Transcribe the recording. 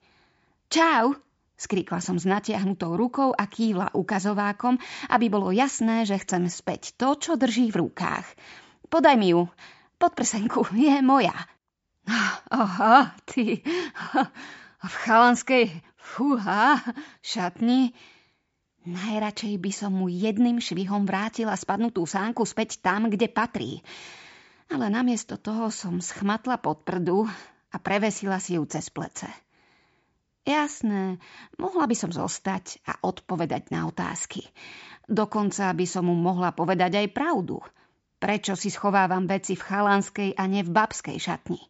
Čau, Skríkla som s natiahnutou rukou a kývla ukazovákom, aby bolo jasné, že chcem späť to, čo drží v rukách. Podaj mi ju, podprsenku, je moja. Aha, ty, oho, v chalanskej fúha, šatni. Najradšej by som mu jedným švihom vrátila spadnutú sánku späť tam, kde patrí. Ale namiesto toho som schmatla pod prdu a prevesila si ju cez plece. Jasné, mohla by som zostať a odpovedať na otázky. Dokonca by som mu mohla povedať aj pravdu. Prečo si schovávam veci v chalanskej a ne v babskej šatni?